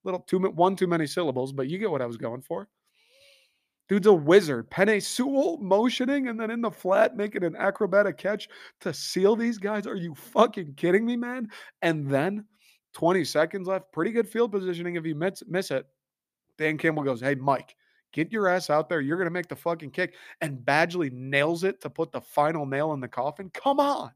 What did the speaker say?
little too one too many syllables, but you get what I was going for. Dude's a wizard. Penny Sewell motioning and then in the flat making an acrobatic catch to seal these guys. Are you fucking kidding me, man? And then. 20 seconds left. Pretty good field positioning. If you miss, miss it, Dan Campbell goes, Hey, Mike, get your ass out there. You're going to make the fucking kick. And Badgley nails it to put the final nail in the coffin. Come on.